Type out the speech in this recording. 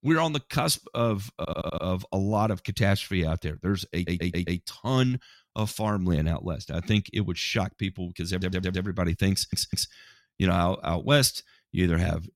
we're on the cusp of, of a lot of catastrophe out there. There's a ton of farmland out west. I think it would shock people because everybody thinks, you know, out, out west. You either have